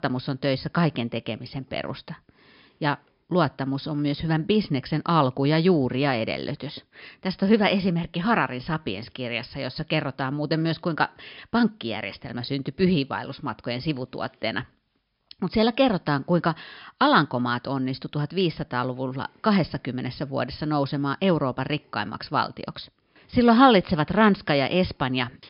on töissä kaiken tekemisen perusta. Ja luottamus on myös hyvän bisneksen alku ja juuri ja edellytys. Tästä on hyvä esimerkki Hararin Sapiens kirjassa, jossa kerrotaan muuten myös kuinka pankkijärjestelmä syntyi pyhiinvailusmatkojen sivutuotteena mutta siellä kerrotaan, kuinka Alankomaat onnistu 1500-luvulla 20 vuodessa nousemaan Euroopan rikkaimmaksi valtioksi. Silloin hallitsevat Ranska ja Espanja